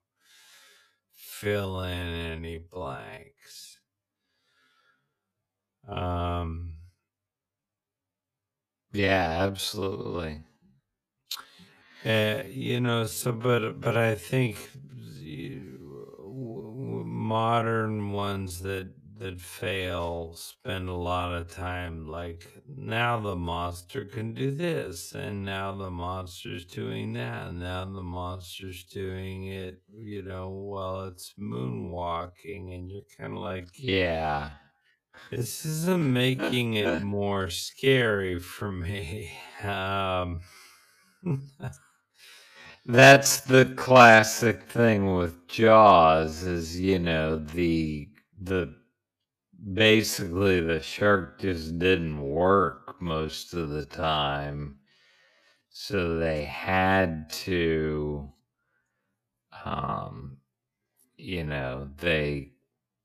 fill in any blanks. Um, yeah, absolutely. Uh, you know, so but but I think you, w- modern ones that that fail spend a lot of time. Like now the monster can do this, and now the monster's doing that, and now the monster's doing it. You know, while it's moonwalking, and you're kind of like, yeah, this isn't making it more scary for me. Um, That's the classic thing with Jaws is you know the the basically the shark just didn't work most of the time. So they had to um you know they